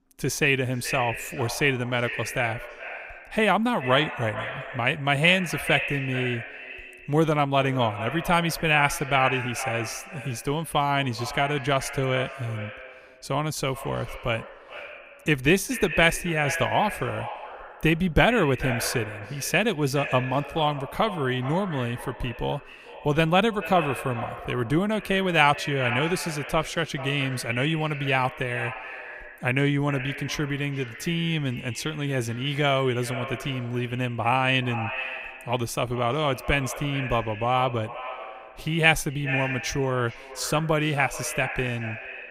to say to himself or say to the medical staff. Hey, I'm not right right now. My my hand's affecting me more than I'm letting on. Every time he's been asked about it, he says he's doing fine. He's just got to adjust to it, and so on and so forth. But if this is the best he has to offer, they'd be better with him sitting. He said it was a, a month long recovery normally for people. Well, then let it recover for a month. They were doing okay without you. I know this is a tough stretch of games. I know you want to be out there i know you want to be contributing to the team and, and certainly has an ego he doesn't want the team leaving him behind and all the stuff about oh it's ben's team blah blah blah but he has to be more mature somebody has to step in